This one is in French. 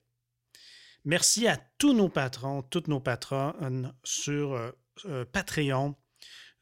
Merci à tous nos patrons, toutes nos patronnes sur euh, euh, Patreon euh,